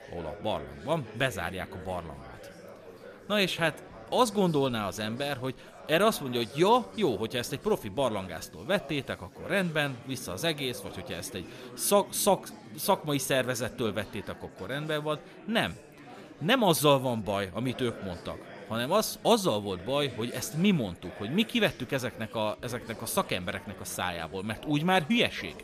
ahol a barlangban, bezárják a barlangot. Na és hát azt gondolná az ember, hogy erre azt mondja, hogy ja, jó, hogyha ezt egy profi barlangásztól vettétek, akkor rendben, vissza az egész, vagy hogyha ezt egy szak- szak- szakmai szervezettől vettétek, akkor rendben van. Nem. Nem azzal van baj, amit ők mondtak, hanem az azzal volt baj, hogy ezt mi mondtuk, hogy mi kivettük ezeknek a, ezeknek a szakembereknek a szájából, mert úgy már hülyeség,